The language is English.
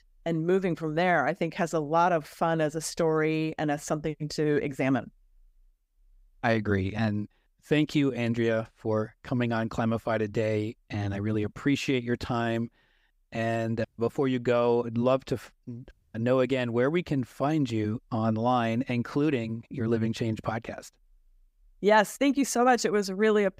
And moving from there, I think has a lot of fun as a story and as something to examine. I agree. And thank you, Andrea, for coming on Climify Today. And I really appreciate your time. And before you go, I'd love to know again where we can find you online, including your Living Change podcast. Yes. Thank you so much. It was really a